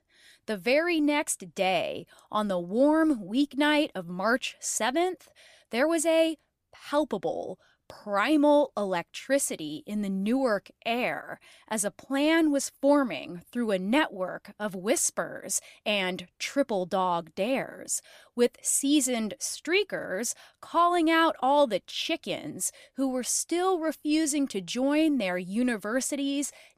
The very next day, on the warm weeknight of March 7th, there was a Palpable primal electricity in the Newark air as a plan was forming through a network of whispers and triple dog dares, with seasoned streakers calling out all the chickens who were still refusing to join their university's